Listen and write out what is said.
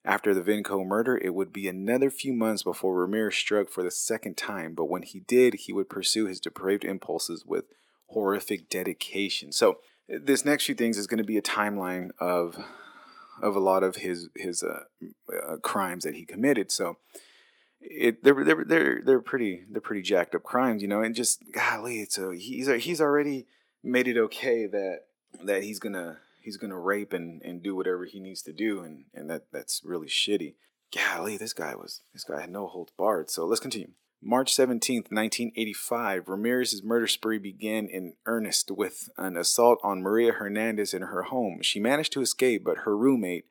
After the Vincow murder, it would be another few months before Ramirez struck for the second time, but when he did, he would pursue his depraved impulses with horrific dedication. So, this next few things is going to be a timeline of. Of a lot of his his uh, uh crimes that he committed, so they're they're they're they're pretty they're pretty jacked up crimes, you know. And just golly, it's a, he's a, he's already made it okay that that he's gonna he's gonna rape and and do whatever he needs to do, and and that that's really shitty. Golly, this guy was this guy had no hold barred. So let's continue. March 17, 1985, Ramirez's murder spree began in earnest with an assault on Maria Hernandez in her home. She managed to escape, but her roommate,